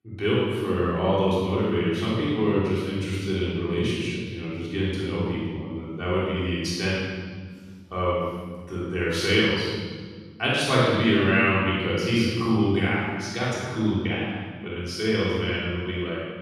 built for all those motivators. Some people are just interested in relationships, you know, just getting to know people. And then that would be the extent of, the, their sales i just like to be around because he's a cool guy scott's a cool guy but in sales man it'll be like